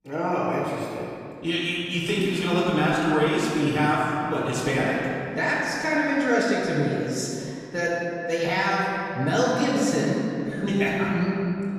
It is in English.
Oh, interesting. Yeah, you, you, you think he was going to let the master race be half what Hispanic? That's kind of interesting to me. Is that they have Mel Gibson who? Yeah.